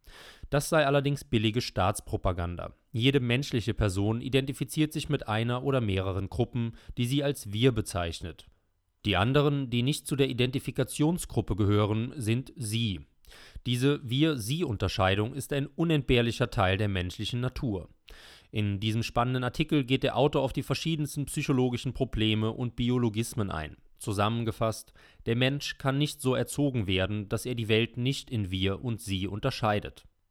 das sei allerdings billige staatspropaganda. jede menschliche person identifiziert sich mit einer oder mehreren gruppen, die sie als wir bezeichnet. die anderen, die nicht zu der identifikationsgruppe gehören, sind sie. Diese Wir Sie Unterscheidung ist ein unentbehrlicher Teil der menschlichen Natur. In diesem spannenden Artikel geht der Autor auf die verschiedensten psychologischen Probleme und Biologismen ein. Zusammengefasst Der Mensch kann nicht so erzogen werden, dass er die Welt nicht in Wir und Sie unterscheidet.